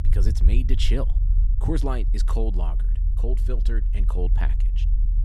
because it's made to chill. Coors Light is cold lagered, cold filtered, and cold